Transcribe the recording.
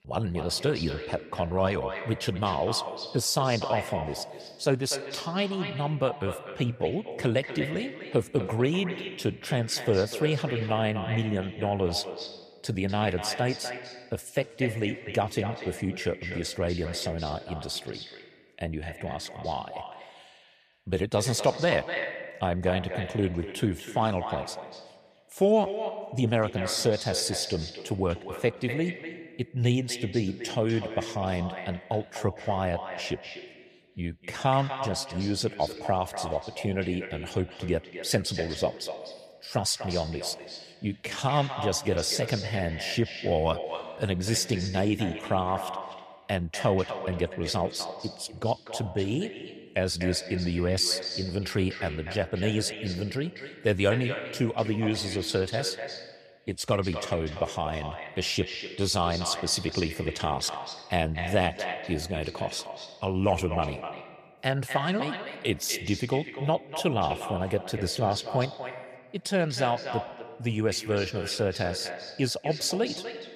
one minister either pat conroy or richard miles has signed off on this so, this tiny number of people collectively have agreed to transfer $309 million to the United States, effectively gutting the future of the Australian sonar industry. And you have to ask why. But it doesn't stop there. I'm going to conclude with two final points. For the American CERTAS system to work effectively, it needs to be towed behind an ultra quiet ship you can't just use it off crafts of opportunity and hope to get sensible results trust me on this you can't just get a second-hand ship or an existing navy craft and tow it and get results it's got to be as it is in the us inventory and the japanese inventory they're the only two other users of certas it's got to be towed behind a ship designed specifically for the task and that is going to cost a lot of money. And finally, it's difficult not to laugh when I get to this last point. It turns out that the US version of CERTAS is obsolete,